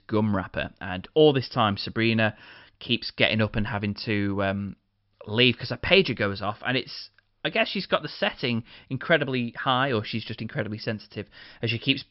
gum wrapper. And all this time, Sabrina keeps getting up and having to um, leave because a pager goes off. And it's I guess she's got the setting incredibly high, or she's just incredibly sensitive, as she keeps